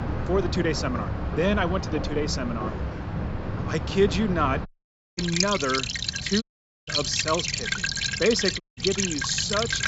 for the two-day seminar. Then I went to the two-day seminar. I kid you not, another two of sales pitching. Basically, giving you such